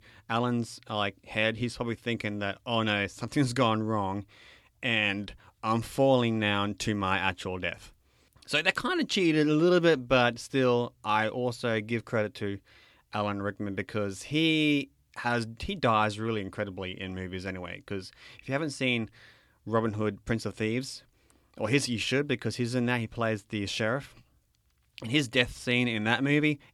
Alan's like head he's probably thinking that oh no something's gone wrong, and I'm falling down to my actual death. So they kind of cheated a little bit, but still I also give credit to Alan Rickman because he has he dies really incredibly in movies anyway. Because if you haven't seen Robin Hood, Prince of Thieves, or his you should because he's in that, he plays the sheriff his death scene in that movie